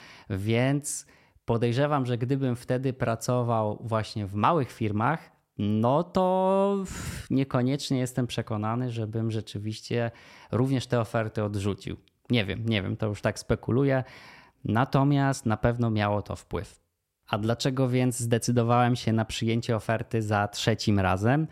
więc podejrzewam, że gdybym wtedy pracował właśnie w małych firmach. No to niekoniecznie jestem przekonany, żebym rzeczywiście również te oferty odrzucił. Nie wiem, nie wiem, to już tak spekuluję. Natomiast na pewno miało to wpływ. A dlaczego więc zdecydowałem się na przyjęcie oferty za trzecim razem?